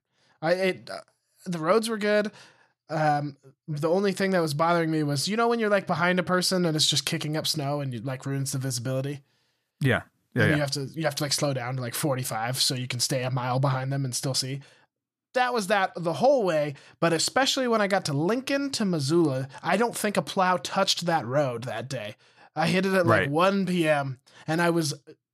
I it, uh, the roads were good. Um, the only thing that was bothering me was you know when you're like behind a person and it's just kicking up snow and you like ruins the visibility. Yeah, yeah. And yeah. You have to you have to like slow down to like forty five so you can stay a mile behind them and still see. That was that the whole way, but especially when I got to Lincoln to Missoula, I don't think a plow touched that road that day. I hit it at like right. one p.m. and I was.